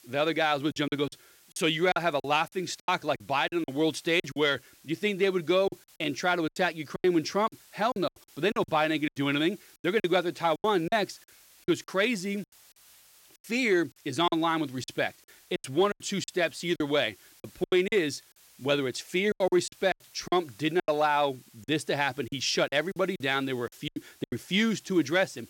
the other guy I was with jim that goes so you have a laughing stock like biden on the world stage where you think they would go and try to attack ukraine when trump hell no but they know biden ain't going to do anything they're going to go after taiwan next he goes crazy fear is online with respect it's one or two steps either way the point is whether it's fear or respect trump did not allow this to happen he shut everybody down there refu- were a few they refused to address him